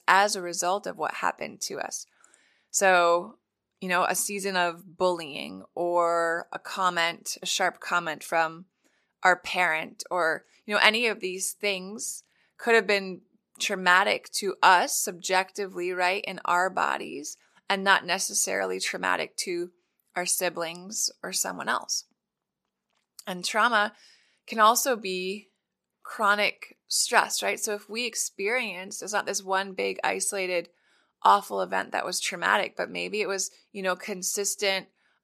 as a result of what happened to us. So, you know, a season of bullying or a comment, a sharp comment from our parent, or, you know, any of these things could have been traumatic to us subjectively, right? In our bodies and not necessarily traumatic to our siblings or someone else. And trauma can also be. Chronic stress, right? So if we experience it's not this one big isolated awful event that was traumatic, but maybe it was, you know, consistent